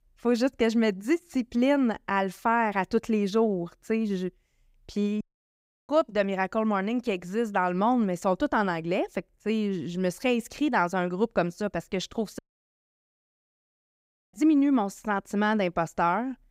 faut juste que je me discipline à le faire à tous les jours, tu je... Puis il groupes de Miracle Morning qui existent dans le monde, mais sont tous en anglais. Tu sais, je me serais inscrit dans un groupe comme ça parce que je trouve ça diminue mon sentiment d'imposteur.